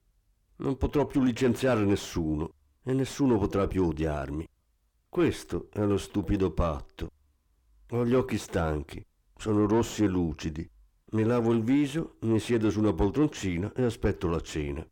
Non potrò più licenziare nessuno e nessuno potrà più odiarmi. Questo è lo stupido patto. Ho gli occhi stanchi, sono rossi e lucidi. Mi lavo il viso, mi siedo su una poltroncina e aspetto la cena.